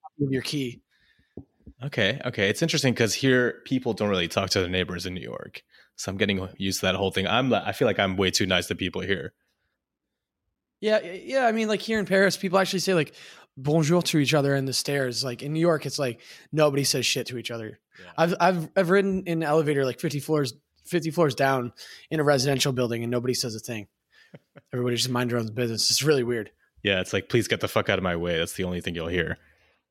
of your key. Okay, okay. It's interesting because here people don't really talk to their neighbors in New York. So I'm getting used to that whole thing. I'm I feel like I'm way too nice to people here. Yeah, yeah. I mean, like here in Paris, people actually say like bonjour to each other in the stairs. Like in New York, it's like nobody says shit to each other. Yeah. I've I've i ridden in an elevator like fifty floors fifty floors down in a residential building and nobody says a thing everybody just mind their own business it's really weird yeah it's like please get the fuck out of my way that's the only thing you'll hear